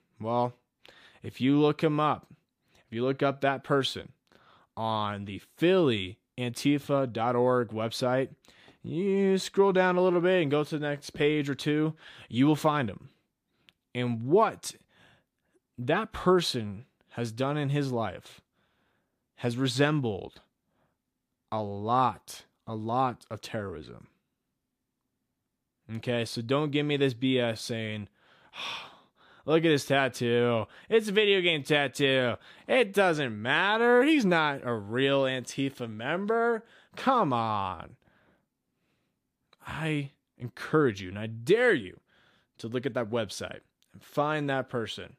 Well, if you look him up, if you look up that person on the PhillyAntifa.org website, you scroll down a little bit and go to the next page or two, you will find him. And what that person has done in his life has resembled a lot, a lot of terrorism. Okay, so don't give me this BS saying, oh, look at his tattoo. It's a video game tattoo. It doesn't matter. He's not a real Antifa member. Come on. I encourage you and I dare you to look at that website and find that person.